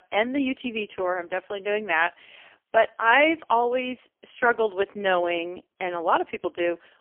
and the utv tour i'm definitely doing that but i've always struggled with knowing and a lot of people do